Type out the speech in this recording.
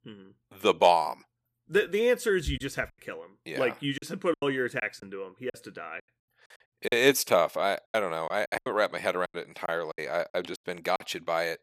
the bomb. The, the answer is you just have to kill him. Yeah. Like, you just have put all your attacks into him. He has to die. It's tough. I, I don't know. I, I haven't wrapped my head around it entirely. I, I've just been gotcha by it